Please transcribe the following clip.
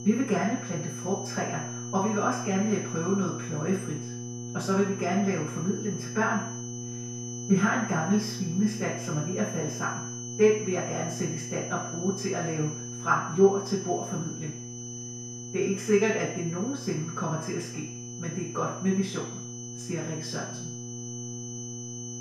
Vi vil gerne plante frugttræer, og vi vil også gerne prøve noget pløjefrit. Og så vil vi gerne lave formidling til børn, vi har en gammel svinestald, som er ved at falde sammen. Den vil jeg gerne sætte i stand og bruge til at lave fra jord til bord formidling. Det er ikke sikkert, at det nogensinde kommer til at ske, men det er godt med visioner, siger Rikke Sørensen.